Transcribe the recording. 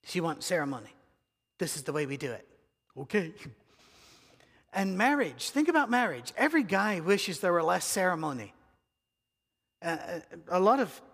She wants ceremony. This is the way we do it. Okay. and marriage, think about marriage. Every guy wishes there were less ceremony. Uh, a lot of